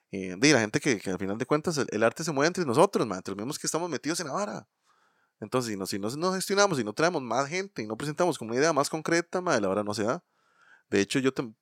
Dime, la gente que, que al final de cuentas, el, el arte se mueve entre nosotros, madre. mismos que estamos metidos en la vara. Entonces, si no, si no, si no gestionamos, y si no traemos más gente, y no presentamos como una idea más concreta, madre, la hora no se da. De hecho, yo te,